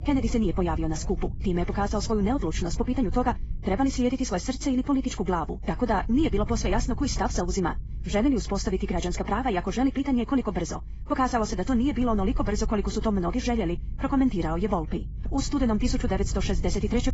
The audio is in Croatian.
Kennedy se nije pojavio na skupu. Time je pokazao svoju neodlučnost po pitanju toga treba li slijediti svoje srce ili političku glavu, tako da nije bilo posve jasno koji stav se uzima. Žele li uspostaviti građanska prava i ako želi pitanje koliko brzo? Pokazalo se da to nije bilo onoliko brzo koliko su to mnogi željeli, prokomentirao je Volpi. U studenom